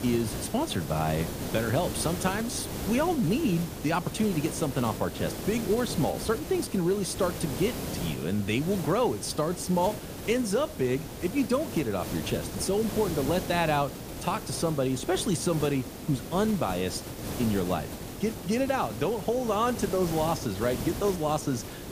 is sponsored by BetterHelp. Sometimes we all need the opportunity to get something off our chest, big or small. Certain things can really start to get to you and they will grow. It starts small, ends up big if you don't get it off your chest. It's so important to let that out. Talk to somebody, especially somebody who's unbiased in your life. Get, get it out don't hold on to those losses right get those losses